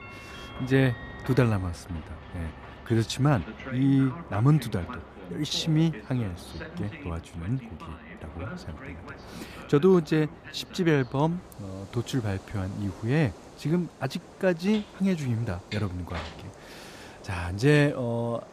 이제 두달 남았습니다. 예, 그렇지만 이 남은 두 달도 열심히 항해할 수 있게 도와주는 곡이 라고 생각됩니다 저도 이제 (10집) 앨범 도출 발표한 이후에 지금 아직까지 항해 중입니다 여러분과 함께 자이제 어~